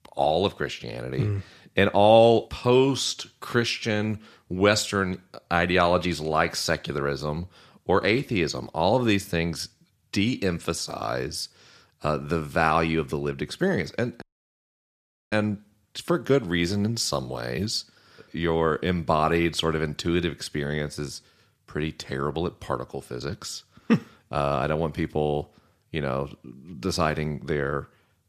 all of Christianity hmm. and all post Christian Western ideologies like secularism or atheism. All of these things de emphasize uh, the value of the lived experience. and And for good reason, in some ways, your embodied sort of intuitive experience is pretty terrible at particle physics. uh, I don't want people, you know, deciding their